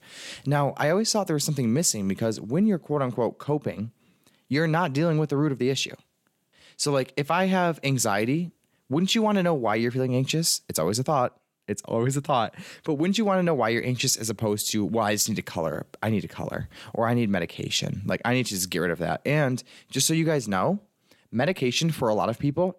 Now, I always thought there was something missing because when you're, quote unquote, coping, you're not dealing with the root of the issue. So, like, if I have anxiety, wouldn't you want to know why you're feeling anxious? It's always a thought. It's always a thought. But wouldn't you want to know why you're anxious as opposed to, why well, I just need to color. I need to color or I need medication. Like, I need to just get rid of that. And just so you guys know, medication for a lot of people